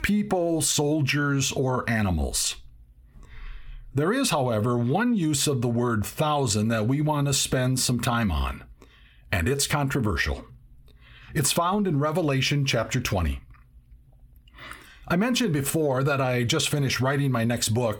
people, soldiers, or animals. There is, however, one use of the word thousand that we want to spend some time on, and it's controversial. It's found in Revelation chapter 20. I mentioned before that I just finished writing my next book,